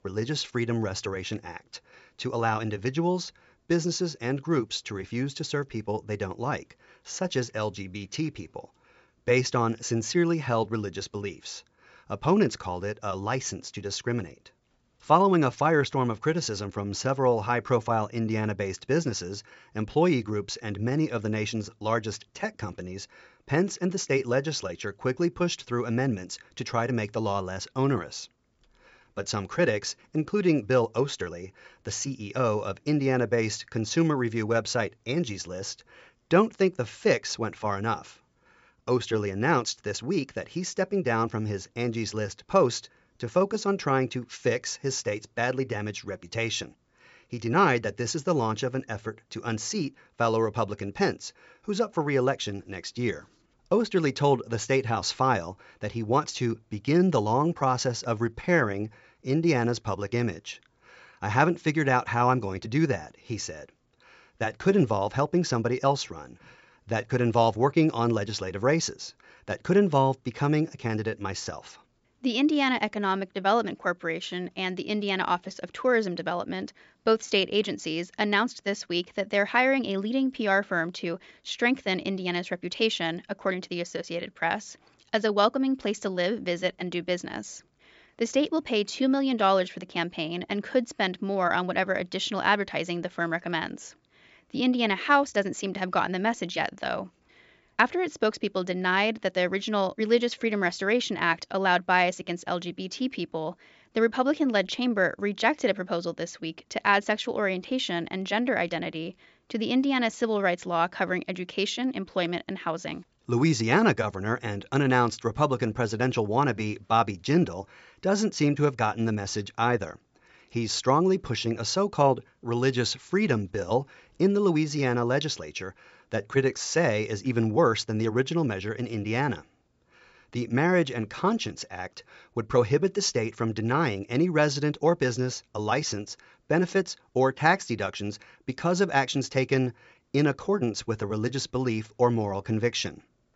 Religious Freedom Restoration Act to allow individuals, businesses, and groups to refuse to serve people they don't like, such as LGBT people, based on sincerely held religious beliefs. Opponents called it a license to discriminate. Following a firestorm of criticism from several high profile Indiana based businesses, employee groups, and many of the nation's largest tech companies, Pence and the state legislature quickly pushed through amendments to try to make the law less onerous. But some critics, including Bill Osterley, the CEO of Indiana based consumer review website Angie's List, don't think the fix went far enough. Osterly announced this week that he's stepping down from his Angie's List post. To focus on trying to fix his state's badly damaged reputation. He denied that this is the launch of an effort to unseat fellow Republican Pence, who's up for re election next year. Osterly told the State House file that he wants to begin the long process of repairing Indiana's public image. I haven't figured out how I'm going to do that, he said. That could involve helping somebody else run, that could involve working on legislative races, that could involve becoming a candidate myself. The Indiana Economic Development Corporation and the Indiana Office of Tourism Development, both state agencies, announced this week that they're hiring a leading PR firm to strengthen Indiana's reputation, according to the Associated Press, as a welcoming place to live, visit, and do business. The state will pay $2 million for the campaign and could spend more on whatever additional advertising the firm recommends. The Indiana House doesn't seem to have gotten the message yet, though. After its spokespeople denied that the original Religious Freedom Restoration Act allowed bias against LGBT people, the Republican led chamber rejected a proposal this week to add sexual orientation and gender identity to the Indiana civil rights law covering education, employment, and housing. Louisiana governor and unannounced Republican presidential wannabe Bobby Jindal doesn't seem to have gotten the message either. He's strongly pushing a so called religious freedom bill in the Louisiana legislature. That critics say is even worse than the original measure in Indiana. The Marriage and Conscience Act would prohibit the state from denying any resident or business a license, benefits, or tax deductions because of actions taken in accordance with a religious belief or moral conviction.